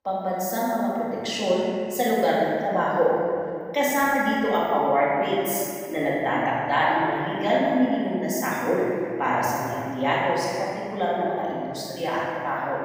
pambansang mga proteksyon sa lugar ng trabaho. Kasama dito ang award rates na nagtatakda ng mga legal na minimum na sahod para sa mga empleyado sa partikular na mga industriya at trabaho.